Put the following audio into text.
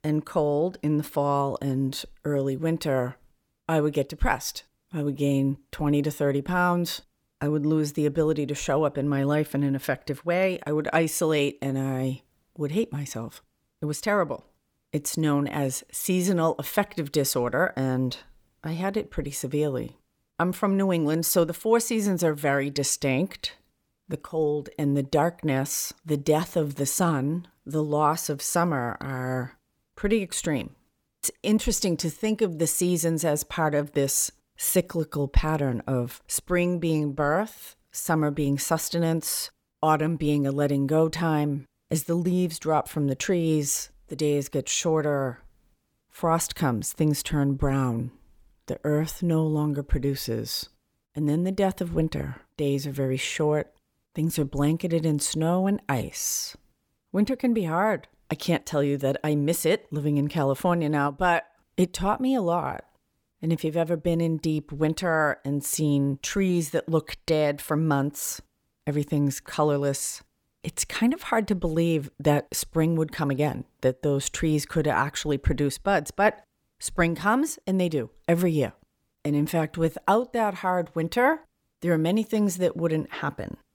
and cold in the fall and early winter I would get depressed. I would gain 20 to 30 pounds. I would lose the ability to show up in my life in an effective way. I would isolate and I would hate myself. It was terrible. It's known as seasonal affective disorder, and I had it pretty severely. I'm from New England, so the four seasons are very distinct the cold and the darkness, the death of the sun, the loss of summer are pretty extreme. It's interesting to think of the seasons as part of this cyclical pattern of spring being birth, summer being sustenance, autumn being a letting go time. As the leaves drop from the trees, the days get shorter. Frost comes, things turn brown, the earth no longer produces. And then the death of winter. Days are very short, things are blanketed in snow and ice. Winter can be hard. I can't tell you that I miss it living in California now, but it taught me a lot. And if you've ever been in deep winter and seen trees that look dead for months, everything's colorless, it's kind of hard to believe that spring would come again, that those trees could actually produce buds. But spring comes and they do every year. And in fact, without that hard winter, there are many things that wouldn't happen.